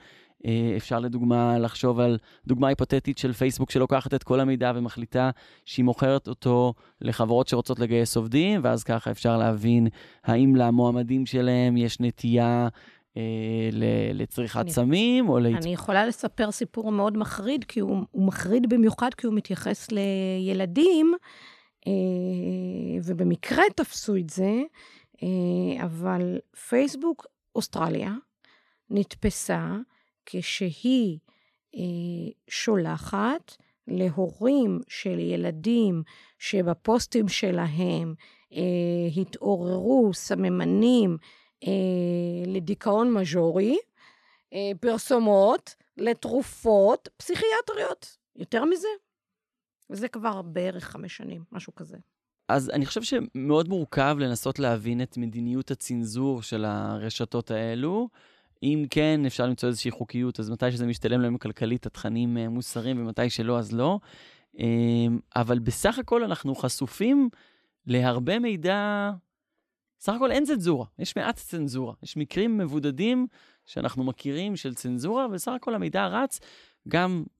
אפשר לדוגמה לחשוב על דוגמה היפותטית של פייסבוק שלוקחת את כל המידע ומחליטה שהיא מוכרת אותו לחברות שרוצות לגייס עובדים, ואז ככה אפשר להבין האם למועמדים שלהם יש נטייה. לצריכת סמים או להתפסה. אני יכולה לספר סיפור מאוד מחריד, כי הוא מחריד במיוחד, כי הוא מתייחס לילדים, ובמקרה תפסו את זה, אבל פייסבוק, אוסטרליה, נתפסה כשהיא שולחת להורים של ילדים שבפוסטים שלהם התעוררו סממנים. Eh, לדיכאון מז'ורי, eh, פרסומות לתרופות פסיכיאטריות. יותר מזה, וזה כבר בערך חמש שנים, משהו כזה. אז אני חושב שמאוד מורכב לנסות להבין את מדיניות הצנזור של הרשתות האלו. אם כן, אפשר למצוא איזושהי חוקיות, אז מתי שזה משתלם להם כלכלית, התכנים eh, מוסרים, ומתי שלא, אז לא. Eh, אבל בסך הכל אנחנו חשופים להרבה מידע... סך הכל אין זה צנזורה, יש מעט צנזורה. יש מקרים מבודדים שאנחנו מכירים של צנזורה, וסך הכל המידע רץ, גם